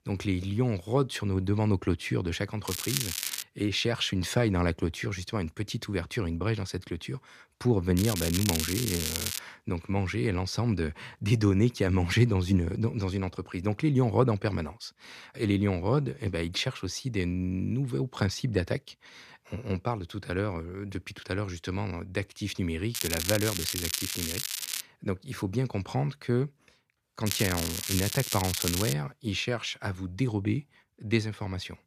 Donc, les lions rôdent sur nos, devant nos clôtures de chaque entreprise et cherchent une faille dans la clôture, justement, une petite ouverture, une brèche dans cette clôture pour venir ben, nous manger, euh, donc manger l'ensemble de, des données qui y a à manger dans une, dans, dans une entreprise. Donc, les lions rôdent en permanence. Et les lions rôdent, eh ben, ils cherchent aussi des nouveaux principes d'attaque. On, on parle de tout à l'heure, euh, depuis tout à l'heure, justement, d'actifs numériques, de la valeur de ces actifs numériques. Donc, il faut bien comprendre que. Quand il y a une attaque par ransomware, ils cherchent à vous dérober des informations,